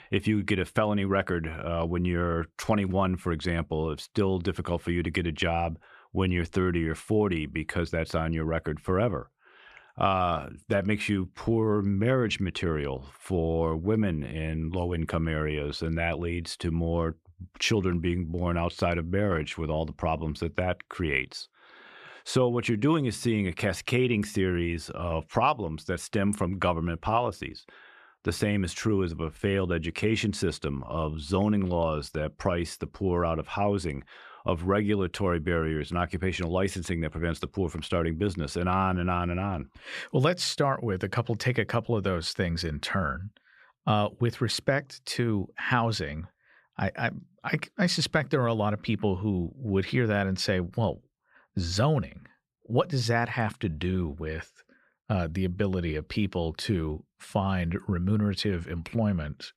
if you get a felony record uh, when you're 21, for example, it's still difficult for you to get a job when you're 30 or 40 because that's on your record forever. Uh, that makes you poor marriage material for women in low income areas, and that leads to more children being born outside of marriage, with all the problems that that creates. So, what you're doing is seeing a cascading series of problems that stem from government policies. The same is true as of a failed education system of zoning laws that price the poor out of housing, of regulatory barriers and occupational licensing that prevents the poor from starting business, and on and on and on. Well, let's start with a couple, take a couple of those things in turn. Uh, with respect to housing, I, I, I, I suspect there are a lot of people who would hear that and say, well, zoning, what does that have to do with... Uh, the ability of people to find remunerative employment